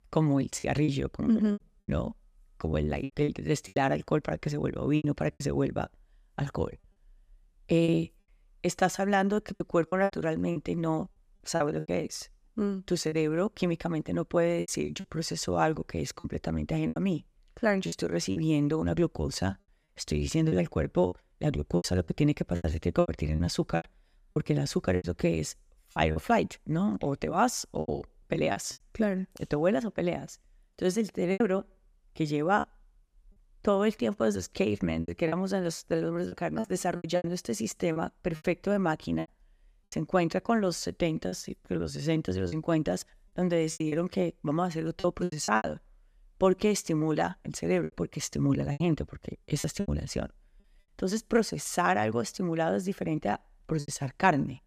como el cigarrillo como, uh-huh. no como el, el destilar alcohol para que se vuelva vino para que se vuelva alcohol eh, Estás hablando de que tu cuerpo naturalmente no sabe lo que es. Mm. Tu cerebro químicamente no puede decir, yo proceso algo que es completamente ajeno a mí. Claro, yo estoy recibiendo una glucosa, estoy diciéndole al cuerpo, la glucosa lo que tiene que pasar es que se en azúcar, porque el azúcar es lo que es, fight or flight, ¿no? O te vas o peleas. Claro. O te vuelas o peleas. Entonces el cerebro que lleva todo el tiempo desde los cavemen, desde que éramos en los, de los hombres de las carne, desarrollando este sistema perfecto de máquina, se encuentra con los 70s, con los 60s y los 50s, donde decidieron que vamos a hacerlo todo procesado, porque estimula el cerebro, porque estimula a la gente, porque esa estimulación. Entonces, procesar algo estimulado es diferente a procesar carne.